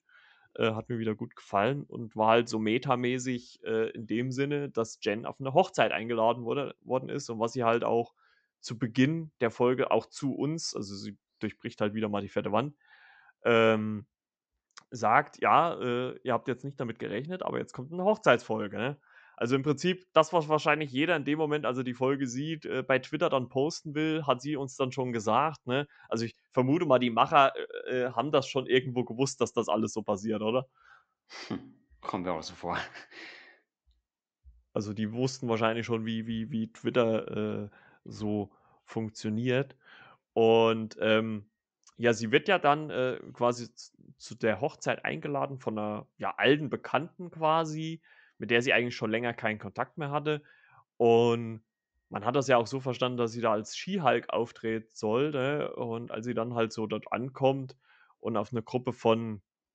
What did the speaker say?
äh, hat mir wieder gut gefallen und war halt so metamäßig äh, in dem Sinne, dass Jen auf eine Hochzeit eingeladen wurde, worden ist und was sie halt auch... Zu Beginn der Folge auch zu uns, also sie durchbricht halt wieder mal die fette Wand, ähm, sagt: Ja, äh, ihr habt jetzt nicht damit gerechnet, aber jetzt kommt eine Hochzeitsfolge. Ne? Also im Prinzip, das, was wahrscheinlich jeder in dem Moment, also die Folge sieht, äh, bei Twitter dann posten will, hat sie uns dann schon gesagt. Ne? Also ich vermute mal, die Macher äh, haben das schon irgendwo gewusst, dass das alles so passiert, oder? Hm, kommt wir auch so vor. Also die wussten wahrscheinlich schon, wie, wie, wie Twitter äh, so. Funktioniert und ähm, ja, sie wird ja dann äh, quasi zu, zu der Hochzeit eingeladen von einer ja, alten Bekannten, quasi mit der sie eigentlich schon länger keinen Kontakt mehr hatte. Und man hat das ja auch so verstanden, dass sie da als ski auftreten sollte. Und als sie dann halt so dort ankommt und auf eine Gruppe von